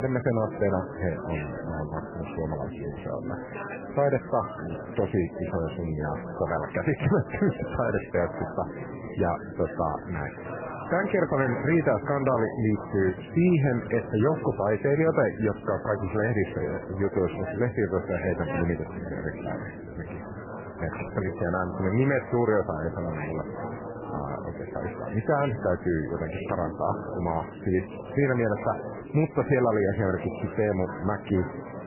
He on maksanut suomalaisille museoille taidetta, tosi isoja summia todella käsittämättömistä taideteoksista ja tota, näin. Tämänkertainen riita skandaali liittyy siihen, että joukko taiteilijoita, jotka kaikissa lehdistä, jutuissa, lehtijutuissa heitä nimitettiin erittäin jotenkin merkittäviksi ja näin, mutta ne nimet suuri osa ei sanonut mulle Äh, oikeastaan yhtään mitään. Täytyy jotenkin parantaa omaa sivistystä siinä mielessä. Mutta siellä oli esimerkiksi Teemu Mäki, äh,